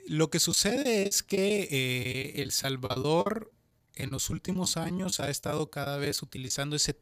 Lo que sucede es que eh, El Salvador en los últimos años ha estado cada vez utilizando ese